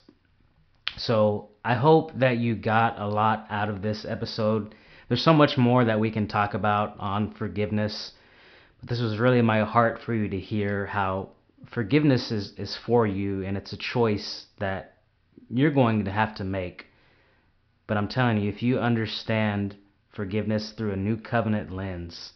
So I hope that you got a lot out of this episode. There's so much more that we can talk about on forgiveness. But this was really my heart for you to hear how forgiveness is, is for you and it's a choice that you're going to have to make. But I'm telling you, if you understand forgiveness through a new covenant lens,